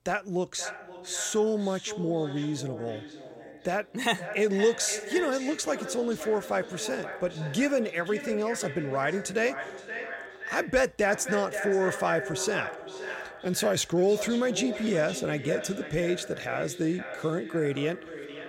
that looks so much more reasonable that it looks you know it looks like it's only four or five percent but given everything else i've been riding today i bet that's not four or five percent and so i scroll through my gps and i get to the page that has the current gradient